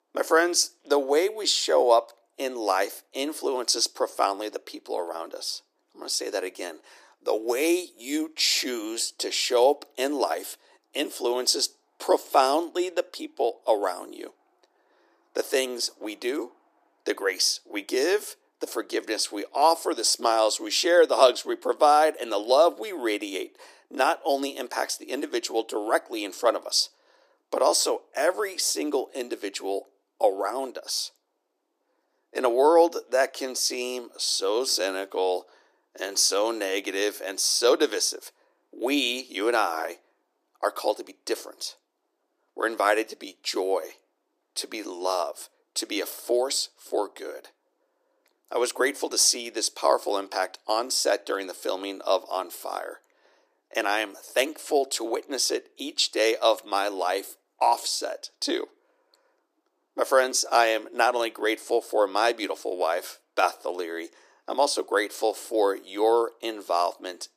My friends, the way we show up in life influences profoundly the people around us. I'm gonna say that again. The way you choose to show up in life influences profoundly the people around you. The things we do, the grace we give, the forgiveness we offer, the smiles we share, the hugs we provide, and the love we radiate not only impacts the individual directly in front of us, but also every single individual around us. In a world that can seem so cynical, and so negative and so divisive, we, you and I, are called to be different. We're invited to be joy, to be love, to be a force for good. I was grateful to see this powerful impact on set during the filming of On Fire, and I am thankful to witness it each day of my life offset, too. My friends, I am not only grateful for my beautiful wife, Beth O'Leary. I'm also grateful for your involvement